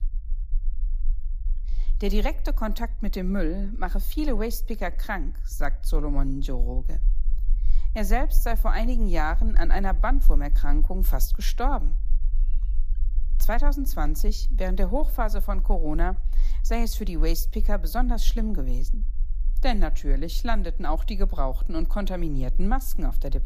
Der direkte Kontakt mit dem Müll mache viele Wastepicker krank, sagt Solomon Joroge. Er selbst sei vor einigen Jahren an einer Bandwurmerkrankung fast gestorben. 2020, während der Hochphase von Corona, sei es für die Wastepicker besonders schlimm gewesen. Denn natürlich landeten auch die gebrauchten und kontaminierten Masken auf der